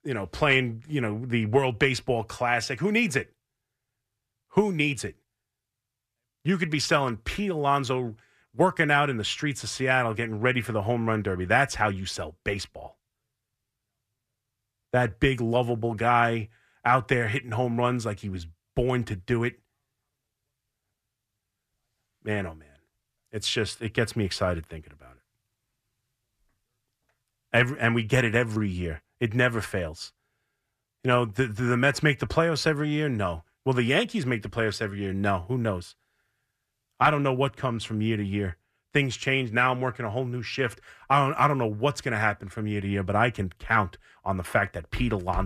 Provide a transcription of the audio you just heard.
you know, playing, you know, the world baseball classic. Who needs it? Who needs it? You could be selling Pete Alonso, working out in the streets of Seattle, getting ready for the home run derby. That's how you sell baseball. That big lovable guy out there hitting home runs like he was born to do it. Man oh man. It's just, it gets me excited thinking about it. Every, and we get it every year. It never fails. You know, the, the, the Mets make the playoffs every year? No. Will the Yankees make the playoffs every year? No. Who knows? I don't know what comes from year to year. Things change. Now I'm working a whole new shift. I don't, I don't know what's going to happen from year to year, but I can count on the fact that Pete